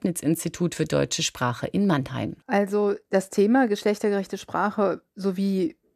für Deutsche Sprache in Mannheim. Also, das Thema geschlechtergerechte Sprache sowie